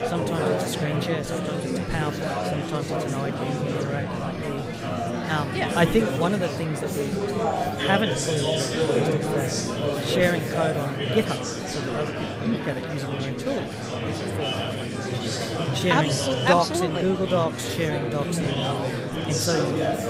sometimes it's a screen share, sometimes it's a PowerPoint, sometimes it's an IDE, an interactive IDE. Um yeah. I think one of the things that we haven't clearly recognized is that sharing code on GitHub so that other people can mm-hmm. look at it using their own tools is a form of collaboration. Sharing Absol- docs absolutely. in Google Docs, sharing docs in and so uh,